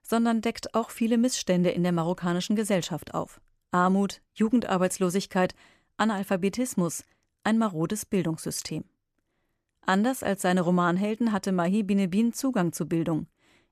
sondern deckt auch viele Missstände in der marokkanischen Gesellschaft auf: Armut, Jugendarbeitslosigkeit, Analphabetismus, ein marodes Bildungssystem. Anders als seine Romanhelden hatte Mahi Binebin Zugang zu Bildung.